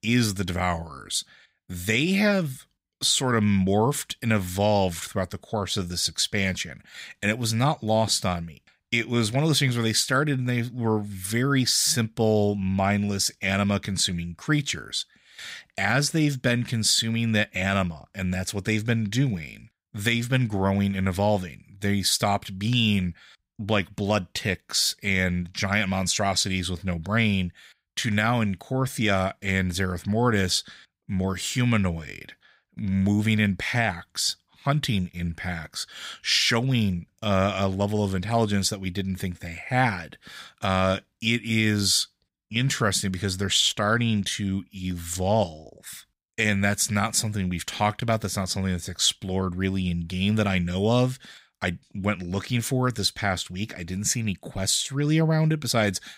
is the devourers. They have sort of morphed and evolved throughout the course of this expansion and it was not lost on me. It was one of those things where they started and they were very simple mindless anima consuming creatures. as they've been consuming the anima and that's what they've been doing, they've been growing and evolving. They stopped being like blood ticks and giant monstrosities with no brain. To now, in Korthia and Xerath Mortis, more humanoid, moving in packs, hunting in packs, showing a, a level of intelligence that we didn't think they had. Uh, it is interesting because they're starting to evolve. And that's not something we've talked about. That's not something that's explored really in game that I know of. I went looking for it this past week. I didn't see any quests really around it besides